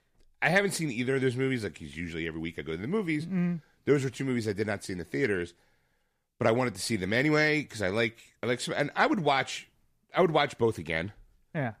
I haven't seen either of those movies like usually every week I go to the movies mm-hmm. those were two movies I did not see in the theaters but I wanted to see them anyway because I like I like some, and I would watch I would watch both again yeah